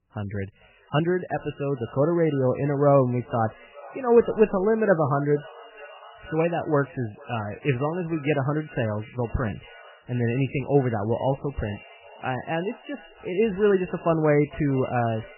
episodes of Coda Radio in a row, and we thought, you know, with with a limit of 100, so the way that works is uh, if, as long as we get 100 sales, they'll print. And then anything over that will also print uh, and it's just, it is really just a fun way to, uh,